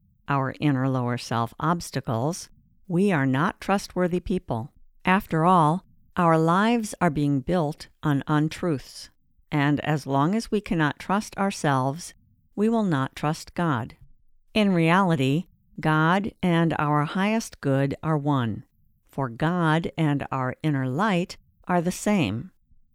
our inner lower self obstacles, we are not trustworthy people. After all, our lives are being built on untruths. And as long as we cannot trust ourselves, we will not trust God. In reality, God and our highest good are one. For God and our inner light are the same.